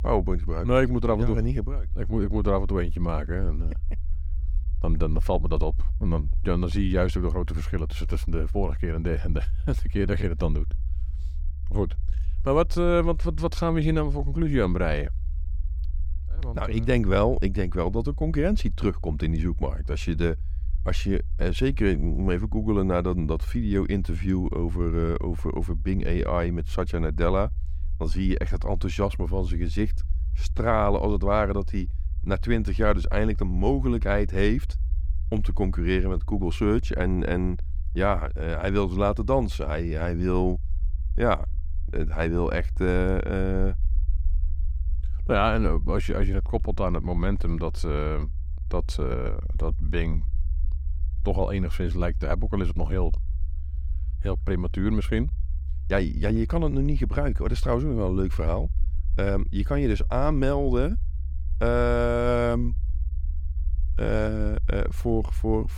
PowerPoint gebruikt? Nee, ik moet er af en toe dat niet gebruiken. Ik moet, ik moet er af en toe eentje maken. En, en, dan, dan, dan valt me dat op. En dan, dan zie je juist ook de grote verschillen tussen de vorige keer en de, en de, de keer dat je het dan doet. Goed. Maar wat, uh, wat, wat, wat gaan we hier nou voor conclusie aan Want, Nou, ik denk wel, ik denk wel dat er concurrentie terugkomt in die zoekmarkt. Als je, de, als je uh, zeker... Om even googelen naar dat, dat video-interview over, uh, over, over Bing AI met Satya Nadella. Dan zie je echt het enthousiasme van zijn gezicht stralen. Als het ware dat hij na twintig jaar dus eindelijk de mogelijkheid heeft... om te concurreren met Google Search. En, en ja, uh, hij wil ze laten dansen. Hij, hij wil... Ja... Hij wil echt... Uh, uh... Nou ja, en als je, als je het koppelt aan het momentum... Dat, uh, dat, uh, dat Bing toch al enigszins lijkt te hebben... ook al is het nog heel, heel prematuur misschien. Ja, ja, je kan het nog niet gebruiken. Oh, dat is trouwens ook wel een leuk verhaal. Um, je kan je dus aanmelden... Um, uh, uh, voor, voor,